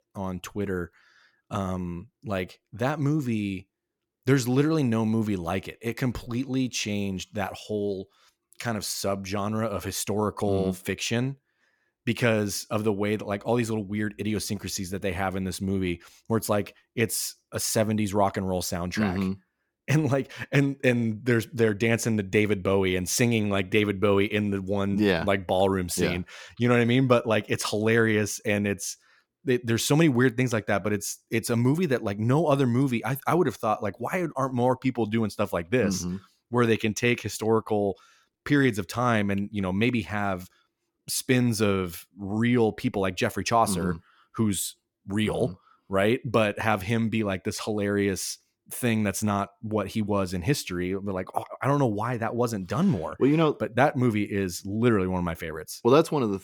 on Twitter. Um, like that movie, there's literally no movie like it. It completely changed that whole. Kind of sub-genre of historical mm-hmm. fiction because of the way that like all these little weird idiosyncrasies that they have in this movie where it's like it's a 70s rock and roll soundtrack. Mm-hmm. And like and and there's they're dancing to David Bowie and singing like David Bowie in the one yeah. like ballroom scene. Yeah. You know what I mean? But like it's hilarious and it's it, there's so many weird things like that, but it's it's a movie that like no other movie I, I would have thought, like, why aren't more people doing stuff like this mm-hmm. where they can take historical periods of time and you know maybe have spins of real people like jeffrey chaucer mm. who's real mm. right but have him be like this hilarious thing that's not what he was in history We're like oh, i don't know why that wasn't done more well you know but that movie is literally one of my favorites well that's one of the